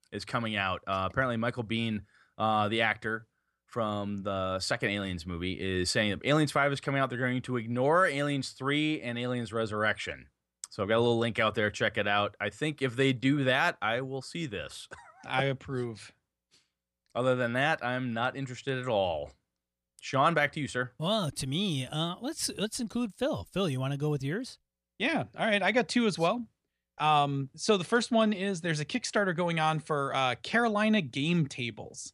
is coming out. Uh, apparently, Michael Bean, uh, the actor from the second Aliens movie, is saying that Aliens Five is coming out. They're going to ignore Aliens Three and Aliens Resurrection. So I've got a little link out there. Check it out. I think if they do that, I will see this. I approve. Other than that, I'm not interested at all sean back to you sir well to me uh, let's let's include phil phil you want to go with yours yeah all right i got two as well um, so the first one is there's a kickstarter going on for uh, carolina game tables